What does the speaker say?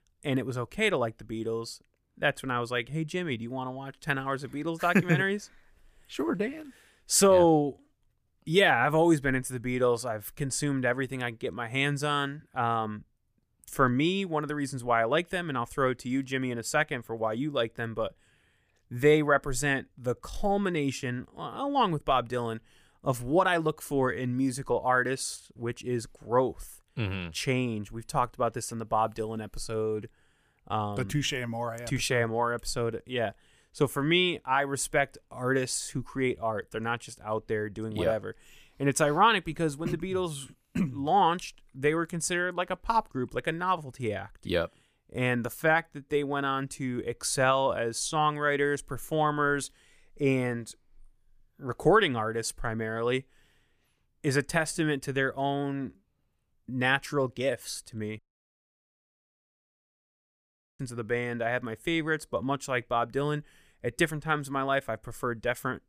and it was okay to like the Beatles. That's when I was like, hey, Jimmy, do you want to watch 10 hours of Beatles documentaries? sure, Dan. So, yeah. yeah, I've always been into the Beatles. I've consumed everything I can get my hands on. Um, for me, one of the reasons why I like them, and I'll throw it to you, Jimmy, in a second for why you like them, but they represent the culmination, along with Bob Dylan, of what I look for in musical artists, which is growth, mm-hmm. change. We've talked about this in the Bob Dylan episode. Um, the touche amore touche amore episode yeah so for me i respect artists who create art they're not just out there doing yep. whatever and it's ironic because when the beatles launched they were considered like a pop group like a novelty act Yep. and the fact that they went on to excel as songwriters performers and recording artists primarily is a testament to their own natural gifts to me evolutions of the band. I have my favorites, but much like Bob Dylan, at different times of my life I've preferred different